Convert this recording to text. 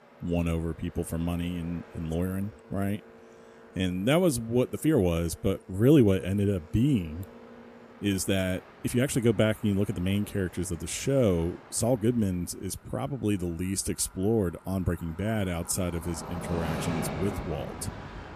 one over people for money and and lawyering, right? And that was what the fear was, but really, what ended up being. Is that if you actually go back and you look at the main characters of the show, Saul Goodman is probably the least explored on Breaking Bad outside of his interactions with Walt